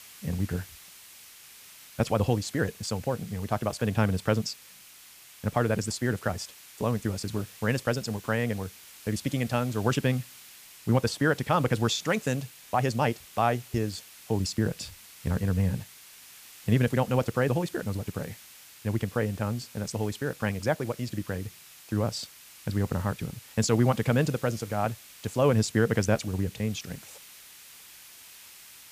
and weaker. That's why the Holy Spirit is so important. You know, we talked about spending time in His presence. And a part of that is the Spirit of Christ flowing through us as we're, we're in His presence and we're praying and we're maybe speaking in tongues or worshiping. We want the Spirit to come because we're strengthened by His might, by His Holy Spirit in our inner man. And even if we don't know what to pray, the Holy Spirit knows what to pray. You know, we can pray in tongues, and that's the Holy Spirit praying exactly what needs to be prayed through us as we open our heart to Him. And so we want to come into the presence of God to flow in His Spirit because that's where we obtain strength.